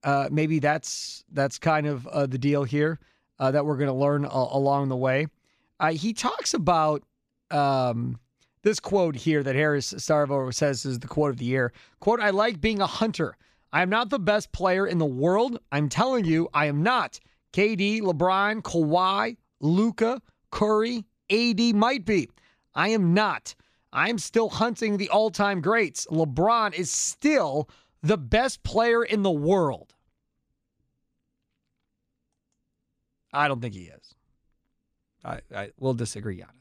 Uh, maybe that's that's kind of uh, the deal here uh, that we're going to learn a- along the way. Uh, he talks about um, this quote here that Harris Sarvo says is the quote of the year. "Quote: I like being a hunter. I am not the best player in the world. I'm telling you, I am not." KD, LeBron, Kawhi, Luka, Curry, AD might be. I am not. I'm still hunting the all time greats. LeBron is still the best player in the world. I don't think he is. I, I will disagree,